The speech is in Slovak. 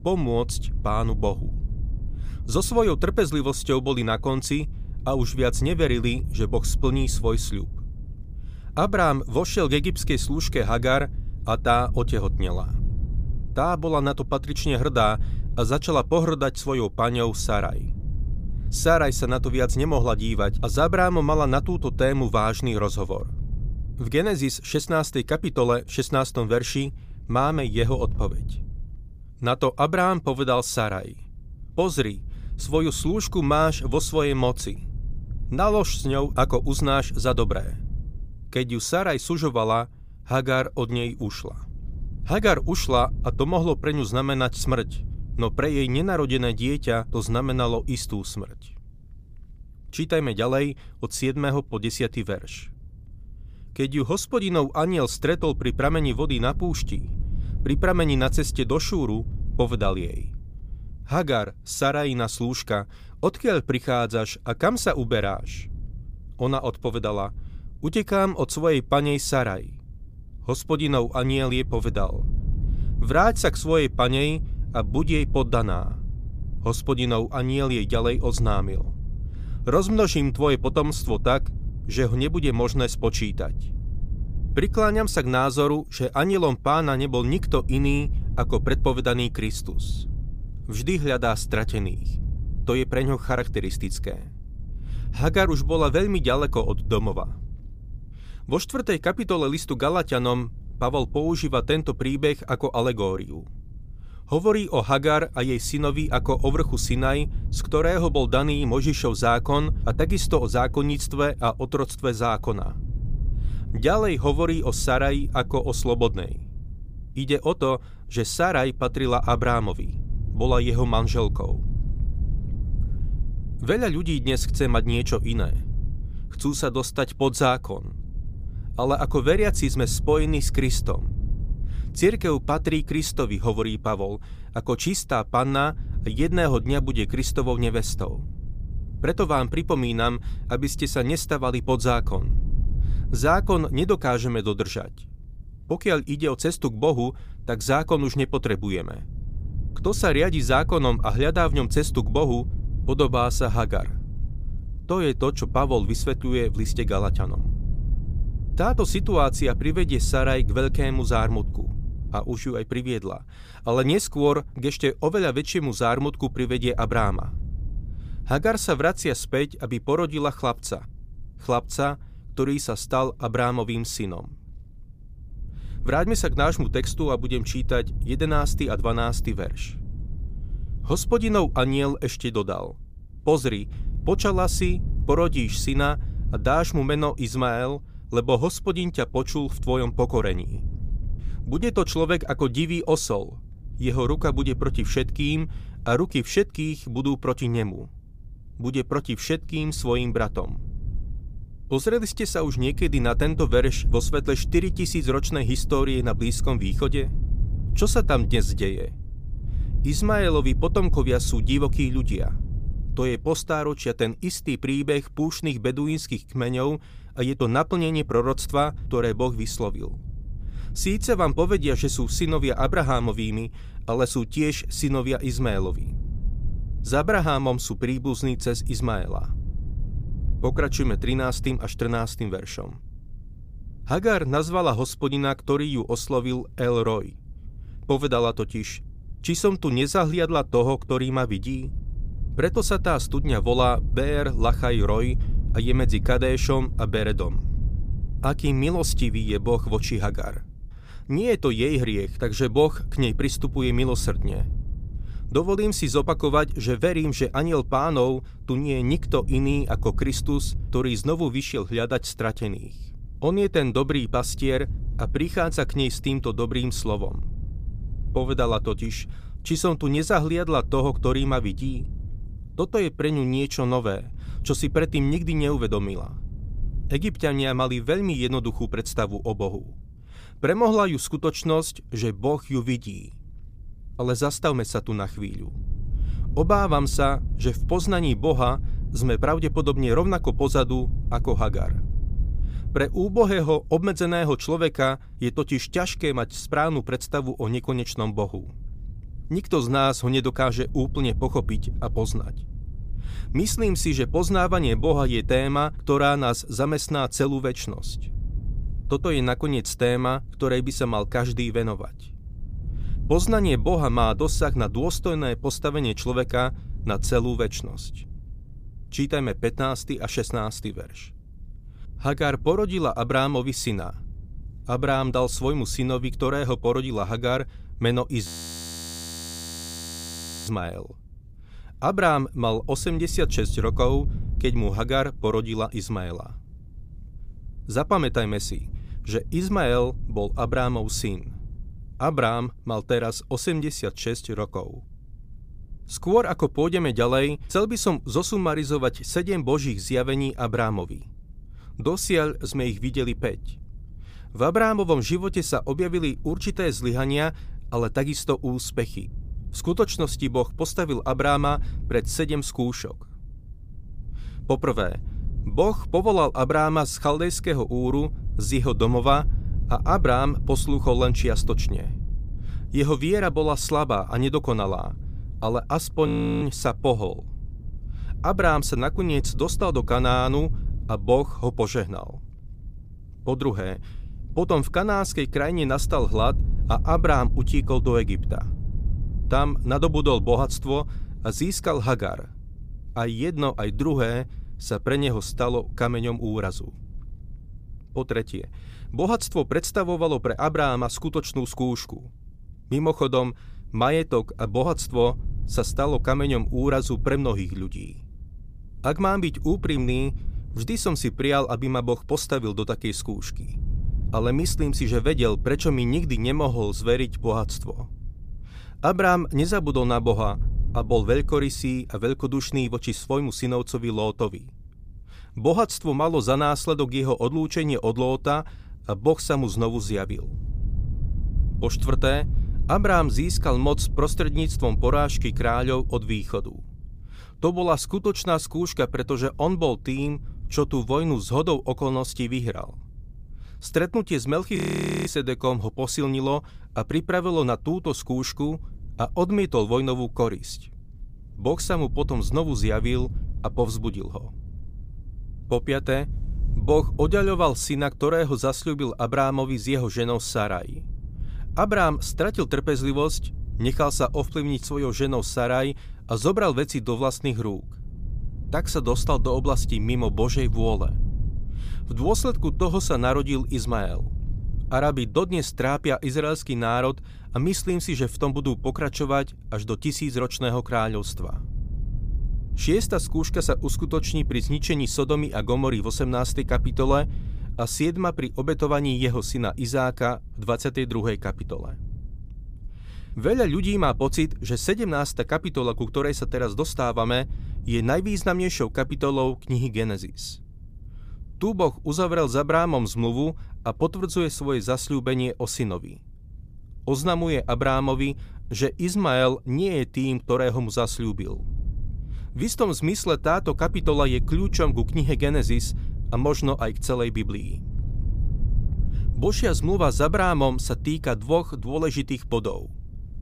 pomôcť pánu Bohu. So svojou trpezlivosťou boli na konci a už viac neverili, že Boh splní svoj sľub. Abrám vošiel k egyptskej služke Hagar a tá otehotnela. Tá bola na to patrične hrdá a začala pohrdať svojou paňou Saraj. Saraj sa na to viac nemohla dívať a zábrámo mala na túto tému vážny rozhovor. V Genesis 16. kapitole 16. verši máme jeho odpoveď. Na to Abrám povedal Saraj. Pozri, svoju slúžku máš vo svojej moci. Nalož s ňou, ako uznáš za dobré. Keď ju Saraj sužovala, Hagar od nej ušla. Hagar ušla a to mohlo pre ňu znamenať smrť, no pre jej nenarodené dieťa to znamenalo istú smrť. Čítajme ďalej od 7. po 10. verš. Keď ju hospodinov aniel stretol pri pramení vody na púšti, pri pramení na ceste do Šúru, povedal jej. Hagar, Sarajina slúžka, odkiaľ prichádzaš a kam sa uberáš? Ona odpovedala, utekám od svojej panej Saraj. Hospodinov aniel je povedal, vráť sa k svojej panej a bude jej poddaná. Hospodinov aniel jej ďalej oznámil. Rozmnožím tvoje potomstvo tak, že ho nebude možné spočítať. Prikláňam sa k názoru, že anielom pána nebol nikto iný ako predpovedaný Kristus. Vždy hľadá stratených. To je pre ňo charakteristické. Hagar už bola veľmi ďaleko od domova. Vo 4. kapitole listu Galatianom Pavol používa tento príbeh ako alegóriu. Hovorí o Hagar a jej synovi ako o vrchu Sinaj, z ktorého bol daný Možišov zákon a takisto o zákonníctve a otroctve zákona. Ďalej hovorí o Saraj ako o slobodnej. Ide o to, že Saraj patrila Abrámovi, bola jeho manželkou. Veľa ľudí dnes chce mať niečo iné. Chcú sa dostať pod zákon. Ale ako veriaci sme spojení s Kristom, Cirkev patrí Kristovi, hovorí Pavol, ako čistá panna a jedného dňa bude Kristovou nevestou. Preto vám pripomínam, aby ste sa nestávali pod zákon. Zákon nedokážeme dodržať. Pokiaľ ide o cestu k Bohu, tak zákon už nepotrebujeme. Kto sa riadi zákonom a hľadá v ňom cestu k Bohu, podobá sa Hagar. To je to, čo Pavol vysvetľuje v liste Galatianom. Táto situácia privedie Saraj k veľkému zármutku a už ju aj priviedla. Ale neskôr k ešte oveľa väčšiemu zármodku privedie Abráma. Hagar sa vracia späť, aby porodila chlapca. Chlapca, ktorý sa stal Abrámovým synom. Vráťme sa k nášmu textu a budem čítať 11. a 12. verš. Hospodinov aniel ešte dodal. Pozri, počala si, porodíš syna a dáš mu meno Izmael, lebo hospodin ťa počul v tvojom pokorení. Bude to človek ako divý osol. Jeho ruka bude proti všetkým a ruky všetkých budú proti nemu. Bude proti všetkým svojim bratom. Pozreli ste sa už niekedy na tento verš vo svetle 4000-ročnej histórie na Blízkom východe? Čo sa tam dnes deje? Izmaelovi potomkovia sú divokí ľudia. To je postáročia ten istý príbeh púšnych beduínskych kmeňov a je to naplnenie proroctva, ktoré Boh vyslovil síce vám povedia, že sú synovia Abrahámovými, ale sú tiež synovia Izmaelovi. Zabrahámom Abrahámom sú príbuzní cez Izmaela. Pokračujeme 13. a 14. veršom. Hagar nazvala hospodina, ktorý ju oslovil El Roy. Povedala totiž, či som tu nezahliadla toho, ktorý ma vidí? Preto sa tá studňa volá Ber Lachaj Roy a je medzi Kadéšom a Beredom. Aký milostivý je Boh voči Hagar, nie je to jej hriech, takže Boh k nej pristupuje milosrdne. Dovolím si zopakovať, že verím, že aniel pánov tu nie je nikto iný ako Kristus, ktorý znovu vyšiel hľadať stratených. On je ten dobrý pastier a prichádza k nej s týmto dobrým slovom. Povedala totiž, či som tu nezahliadla toho, ktorý ma vidí? Toto je pre ňu niečo nové, čo si predtým nikdy neuvedomila. Egyptiania mali veľmi jednoduchú predstavu o Bohu, Premohla ju skutočnosť, že Boh ju vidí. Ale zastavme sa tu na chvíľu. Obávam sa, že v poznaní Boha sme pravdepodobne rovnako pozadu ako Hagar. Pre úbohého obmedzeného človeka je totiž ťažké mať správnu predstavu o nekonečnom Bohu. Nikto z nás ho nedokáže úplne pochopiť a poznať. Myslím si, že poznávanie Boha je téma, ktorá nás zamestná celú väčnosť toto je nakoniec téma, ktorej by sa mal každý venovať. Poznanie Boha má dosah na dôstojné postavenie človeka na celú väčnosť. Čítajme 15. a 16. verš. Hagar porodila Abrámovi syna. Abrám dal svojmu synovi, ktorého porodila Hagar, meno Izmael. Abrám mal 86 rokov, keď mu Hagar porodila Izmaela. Zapamätajme si, že Izmael bol Abrámov syn. Abrám mal teraz 86 rokov. Skôr ako pôjdeme ďalej, chcel by som zosumarizovať sedem božích zjavení Abrámovi. Dosiaľ sme ich videli päť. V Abrámovom živote sa objavili určité zlyhania, ale takisto úspechy. V skutočnosti Boh postavil Abráma pred sedem skúšok. Poprvé, Boh povolal Abráma z chaldejského úru z jeho domova a Abrám poslúchol len čiastočne. Jeho viera bola slabá a nedokonalá, ale aspoň sa pohol. Abrám sa nakoniec dostal do Kanánu a Boh ho požehnal. Po druhé, potom v kanánskej krajine nastal hlad a Abrám utíkol do Egypta. Tam nadobudol bohatstvo a získal Hagar. A jedno aj druhé sa pre neho stalo kameňom úrazu. Po tretie, bohatstvo predstavovalo pre Abráma skutočnú skúšku. Mimochodom, majetok a bohatstvo sa stalo kameňom úrazu pre mnohých ľudí. Ak mám byť úprimný, vždy som si prial, aby ma Boh postavil do takej skúšky. Ale myslím si, že vedel, prečo mi nikdy nemohol zveriť bohatstvo. Abrám nezabudol na Boha a bol veľkorysý a veľkodušný voči svojmu synovcovi Lótovi. Bohatstvo malo za následok jeho odlúčenie od Lóta a Boh sa mu znovu zjavil. Po štvrté, Abrám získal moc prostredníctvom porážky kráľov od východu. To bola skutočná skúška, pretože on bol tým, čo tú vojnu s hodou okolností vyhral. Stretnutie s Melchisedekom ho posilnilo a pripravilo na túto skúšku a odmietol vojnovú korisť. Boh sa mu potom znovu zjavil a povzbudil ho. Po piaté, Boh oďaľoval syna, ktorého zasľúbil Abrámovi s jeho ženou Saraj. Abrám stratil trpezlivosť, nechal sa ovplyvniť svojou ženou Saraj a zobral veci do vlastných rúk. Tak sa dostal do oblasti mimo Božej vôle. V dôsledku toho sa narodil Izmael. Arabi dodnes trápia izraelský národ a myslím si, že v tom budú pokračovať až do tisícročného kráľovstva. Šiesta skúška sa uskutoční pri zničení Sodomy a Gomory v 18. kapitole a siedma pri obetovaní jeho syna Izáka v 22. kapitole. Veľa ľudí má pocit, že 17. kapitola, ku ktorej sa teraz dostávame, je najvýznamnejšou kapitolou knihy Genesis. Tu Boh uzavrel za brámom zmluvu a potvrdzuje svoje zasľúbenie o synovi. Oznamuje Abrámovi, že Izmael nie je tým, ktorého mu zasľúbil, v istom zmysle táto kapitola je kľúčom ku knihe Genesis a možno aj k celej Biblii. Božia zmluva s Abrámom sa týka dvoch dôležitých bodov